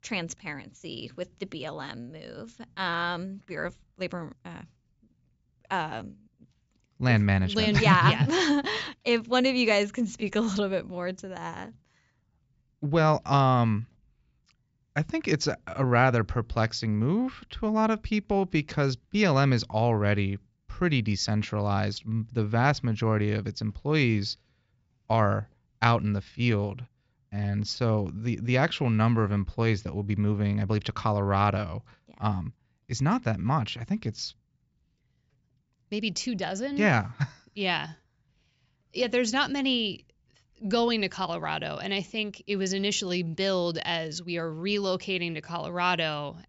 transparency with the BLM move. Um, Bureau of Labor... Uh, um, land management. Land, yeah, yeah. if one of you guys can speak a little bit more to that. Well, um, I think it's a, a rather perplexing move to a lot of people because BLM is already pretty decentralized. The vast majority of its employees are out in the field, and so the the actual number of employees that will be moving, I believe, to Colorado yeah. um, is not that much. I think it's maybe two dozen yeah yeah yeah there's not many going to colorado and i think it was initially billed as we are relocating to colorado